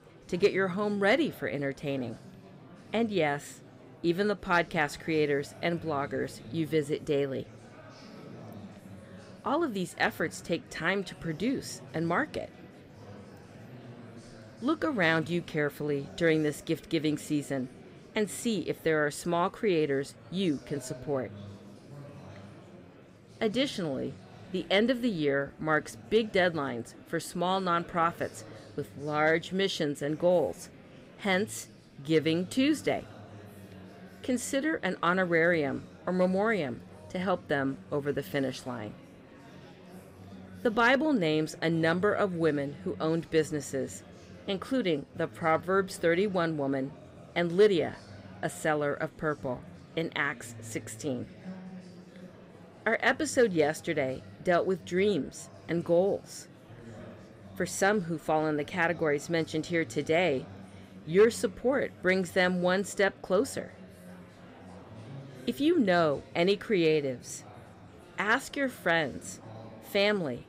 to get your home ready for entertaining, and yes, even the podcast creators and bloggers you visit daily. All of these efforts take time to produce and market. Look around you carefully during this gift giving season and see if there are small creators you can support. Additionally, the end of the year marks big deadlines for small nonprofits with large missions and goals, hence, Giving Tuesday. Consider an honorarium or memoriam to help them over the finish line. The Bible names a number of women who owned businesses, including the Proverbs 31 woman and Lydia, a seller of purple, in Acts 16. Our episode yesterday dealt with dreams and goals. For some who fall in the categories mentioned here today, your support brings them one step closer. If you know any creatives, ask your friends, family,